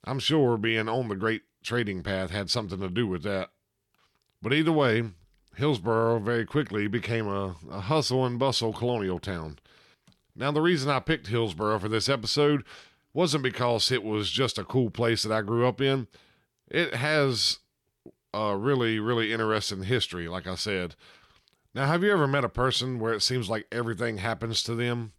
I'm sure being on the great trading path had something to do with that, but either way, Hillsboro very quickly became a, a hustle and bustle colonial town. Now, the reason I picked Hillsboro for this episode wasn't because it was just a cool place that I grew up in. It has a really, really interesting history. Like I said, now have you ever met a person where it seems like everything happens to them,